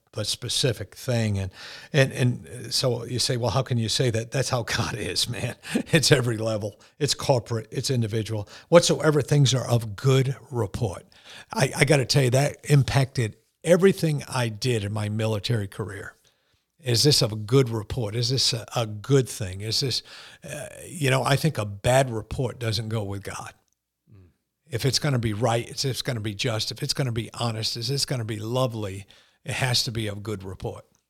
but specific thing. And, and and, so you say, well, how can you say that? That's how God is, man. It's every level, it's corporate, it's individual. Whatsoever things are of good report. I, I got to tell you, that impacted everything I did in my military career. Is this of a good report? Is this a, a good thing? Is this, uh, you know, I think a bad report doesn't go with God. If it's going to be right, if it's going to be just, if it's going to be honest, is its going to be lovely, it has to be a good report.